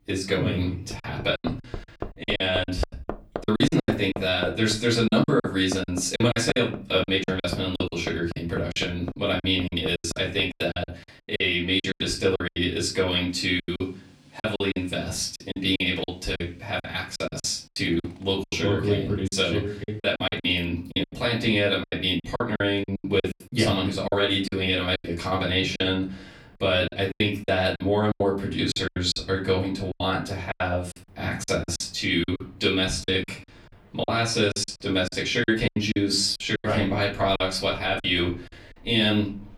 is going mm. to happen and the reason i think that there's there's a number of reasons and when i say a, a major investment in local sugarcane production what i am meaning is i think that a major distillery is going to heavily invest in being able to have access to local sugarcane so sugar cane. that might mean you know planting it it might mean partnering with yeah. someone who's already doing it it might be a combination but i think that more and more producers are going to want to have Access to domestic molasses, domestic sugarcane juice, sugarcane right. byproducts, what have you. And